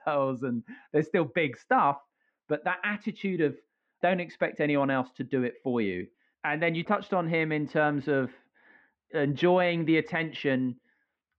and there's still big stuff. But that attitude of don't expect anyone else to do it for you. And then you touched on him in terms of enjoying the attention